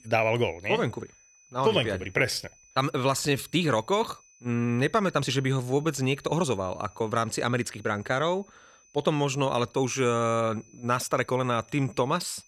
dával gól. Po Vancouveri. Po Vancouveri, presne. Tam vlastne v tých rokoch m- nepamätám si, že by ho vôbec niekto ohrozoval, ako v rámci amerických brankárov. Potom možno, ale to už na staré kolena, Tim Thomas,